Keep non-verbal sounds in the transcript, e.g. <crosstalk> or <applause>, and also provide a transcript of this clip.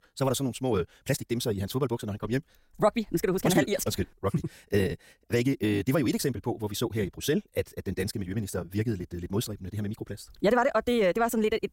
så var der sådan nogle små øh, plastikdimser i hans fodboldbukser, når han kom hjem. Rugby, nu skal du huske, undskyld, han er irsk. Undskyld, rugby. <laughs> Æ, Rikke, øh, det var jo et eksempel på, hvor vi så her i Bruxelles, at at den danske miljøminister virkede lidt, øh, lidt modstræbende, det her med mikroplast. Ja, det var det, og det det var sådan lidt et, et